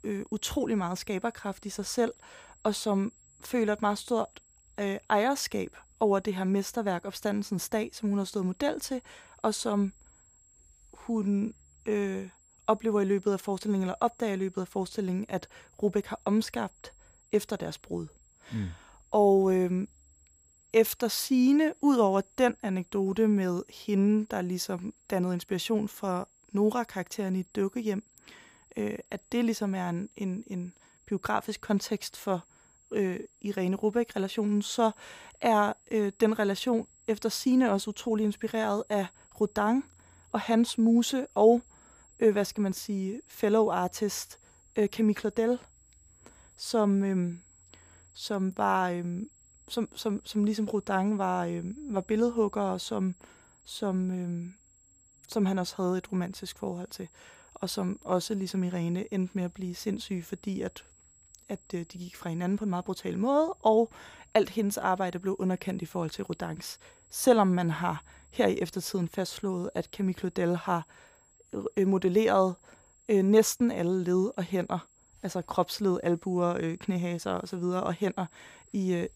Øh, utrolig meget skaberkraft i sig selv, og som føler et meget stort øh, ejerskab over det her mesterværk opstandelsens dag, som hun har stået model til, og som hun øh, oplever i løbet af forestillingen, eller opdager i løbet af forestillingen, at Rubik har omskabt efter deres brud. Mm. Og øh, eftersigende, ud over den anekdote med hende, der ligesom dannet inspiration for Nora-karakteren i Dukkehjem, at det ligesom er en, en, en biografisk kontekst for øh, Irene Rubik relationen, så er øh, den relation efter sine også utrolig inspireret af Rodin og hans muse og øh, hvad skal man sige fellow artist Camille øh, Claudel, som øh, som var øh, som, som, som, som ligesom Rodin var øh, var billedhugger, og som som øh, som han også havde et romantisk forhold til og som også ligesom Irene endte med at blive sindssyg, fordi at, at de gik fra hinanden på en meget brutal måde, og alt hendes arbejde blev underkendt i forhold til Rodanks. Selvom man har her i eftertiden fastslået, at Camille Claudel har modelleret næsten alle led og hænder, altså kropsled, albuer, knæhæser og osv., og, og hænder i,